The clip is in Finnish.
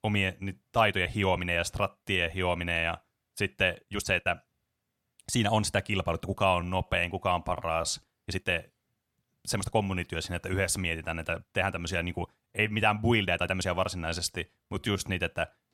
omien niiden taitojen hiominen ja strattien hiominen ja sitten just se, että siinä on sitä kilpailua, että kuka on nopein, kuka on paras ja sitten semmoista kommunityö siinä, että yhdessä mietitään, että tehdään tämmöisiä, niin kuin, ei mitään buildeja tai tämmöisiä varsinaisesti, mutta just niitä, että